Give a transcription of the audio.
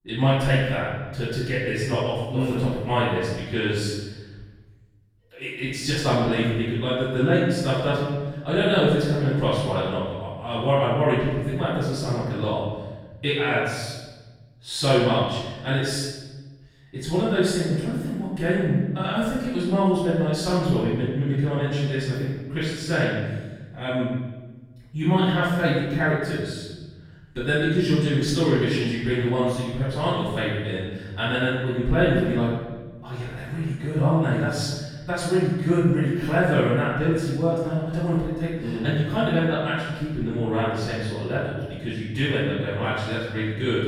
It might take that to to get this not off, off mm. the top of my list because it, it's just unbelievably good. Like the, the latent stuff doesn't, I don't know if it's coming across right or not, but I, I, I, worry, I worry people think, well, that doesn't sound like a lot. It adds so much, and it's it's one of those things. I'm trying to think what game. I think it was Marvel's Midnight Suns where we Mick and I mentioned this, and I think Chris the same. Um, you might have favourite characters, but then because you're doing story missions, you bring the ones that you perhaps aren't your favourite in, and then when you're playing with them, you're like. Oh yeah, but they're really good, aren't they? That's that's really good and really clever, and that ability works. No, I don't want to pick, take. Mm. And you kind of end up actually keeping them all around the same sort of levels because you do end up going. Well, actually, that's really good,